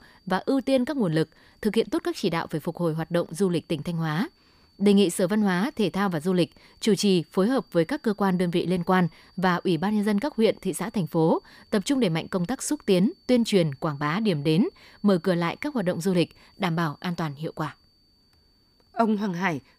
và ưu tiên các nguồn lực thực hiện tốt các chỉ đạo về phục hồi hoạt động du lịch tỉnh Thanh Hóa đề nghị Sở Văn hóa, Thể thao và Du lịch chủ trì phối hợp với các cơ quan đơn vị liên quan và Ủy ban nhân dân các huyện, thị xã thành phố tập trung đẩy mạnh công tác xúc tiến, tuyên truyền, quảng bá điểm đến, mở cửa lại các hoạt động du lịch, đảm bảo an toàn hiệu quả. Ông Hoàng Hải,